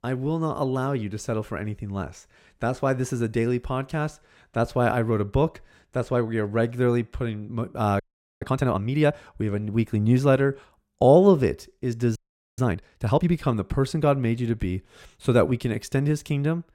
I will not allow you to settle for anything less. That's why this is a daily podcast. That's why I wrote a book. That's why we are regularly putting uh, content out on media. We have a weekly newsletter. All of it is designed to help you become the person God made you to be so that we can extend his kingdom